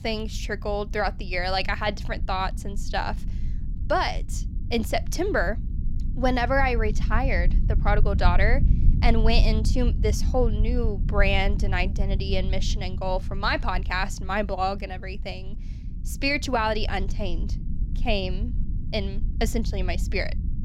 things trickled throughout the year. Like I had different thoughts and stuff. But in September, whenever I retired the prodigal daughter and went into this whole new brand and identity and mission and goal for my podcast and my blog and everything, Spirituality Untamed came in essentially my spirit,